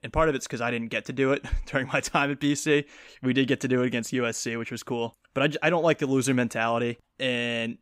And part of it's because I didn't get to do it during my time at BC. We did get to do it against USC, which was cool. But I, I don't like the loser mentality. And